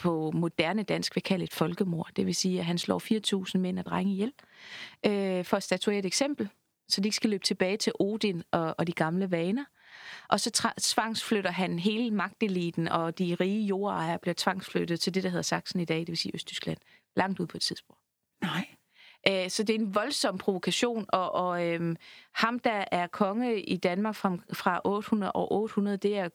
moderne dansk vil kalde et folkemord. Det vil sige, at han slår 4.000 mænd og drenge ihjel øh, for at statuere et eksempel så de skal løbe tilbage til Odin og, og de gamle vaner. Og så tvangsflytter tra- han hele magteliten, og de rige jordejere bliver tvangsflyttet til det, der hedder Saxen i dag, det vil sige Østtyskland, langt ude på et tidspunkt. Nej. Æh, så det er en voldsom provokation, og, og øhm, ham, der er konge i Danmark fra, fra 800 år 800, det er